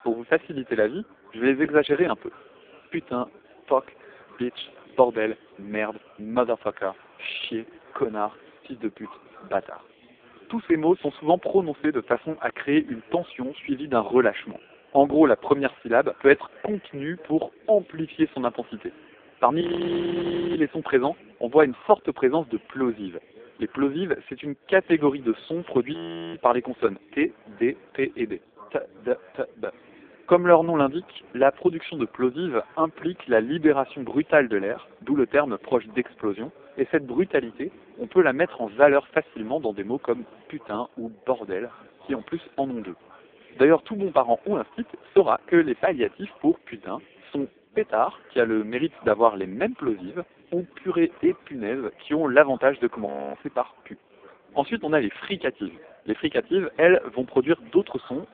Pour vous faciliter la vie, je vais les exagérer un peu. Putain, fuck, bitch, bordel, merde, motherfucker, chier, connard, fils de pute, bâtard. Tous ces mots sont souvent prononcés de façon à créer une tension suivie d'un relâchement. En gros, la première syllabe peut être contenue pour amplifier son intensité. Parmi les sons présents, on voit une forte présence de plosives. Les plosives, c'est une catégorie de sons produits par les consonnes T, D, P et B. T, D, P, B. Comme leur nom l'indique, la production de plosives implique la libération brutale de l'air, d'où le terme proche d'explosion, et cette brutalité, on peut la mettre en valeur facilement dans des mots comme Putain ou bordel, qui en plus en ont deux. D'ailleurs, tout bon parent ou instite saura que les palliatifs pour putain sont pétard, qui a le mérite d'avoir les mêmes plosives, ou purée et punaise, qui ont l'avantage de commencer par pu. Ensuite, on a les fricatives. Les fricatives, elles, vont produire d'autres sons